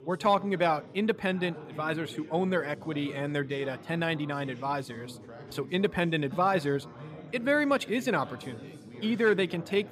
We're talking about independent advisors who own their equity and their data, 1099 advisors. So independent advisors, it very much is an opportunity. Either they can take